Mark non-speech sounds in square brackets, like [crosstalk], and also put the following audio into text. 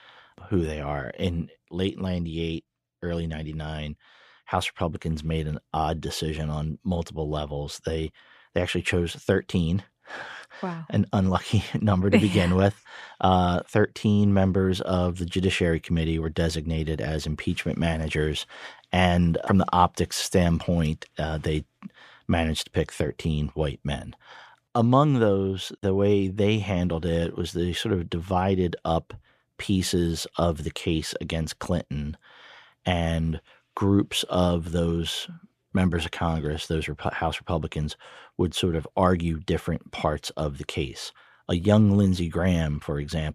who they are in late 98 early 99 house republicans made an odd decision on multiple levels they they actually chose 13 Wow. An unlucky number to begin [laughs] yeah. with. Uh, Thirteen members of the Judiciary Committee were designated as impeachment managers, and from the optics standpoint, uh, they managed to pick 13 white men. Among those, the way they handled it was they sort of divided up pieces of the case against Clinton and groups of those members of congress, those house republicans, would sort of argue different parts of the case. a young lindsey graham, for